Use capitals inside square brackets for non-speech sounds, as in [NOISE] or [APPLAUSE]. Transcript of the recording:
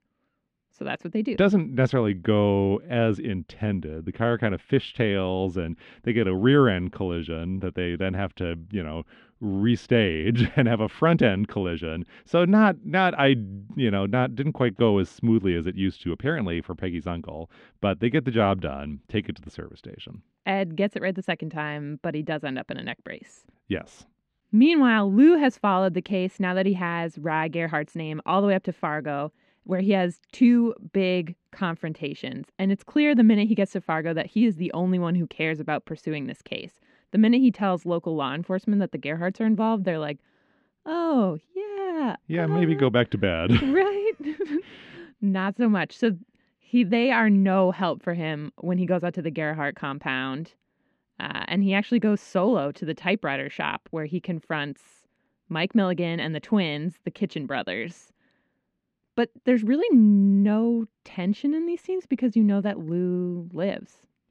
so that's what they do. doesn't necessarily go as intended the car kind of fishtails and they get a rear end collision that they then have to you know restage and have a front end collision so not, not i you know not didn't quite go as smoothly as it used to apparently for peggy's uncle but they get the job done take it to the service station ed gets it right the second time but he does end up in a neck brace yes meanwhile lou has followed the case now that he has rye gerhardt's name all the way up to fargo where he has two big confrontations and it's clear the minute he gets to fargo that he is the only one who cares about pursuing this case the minute he tells local law enforcement that the gerhardts are involved they're like oh yeah yeah uh, maybe go back to bed right [LAUGHS] not so much so he, They are no help for him when he goes out to the Gerhardt compound. Uh, and he actually goes solo to the typewriter shop where he confronts Mike Milligan and the twins, the Kitchen Brothers. But there's really no tension in these scenes because you know that Lou lives.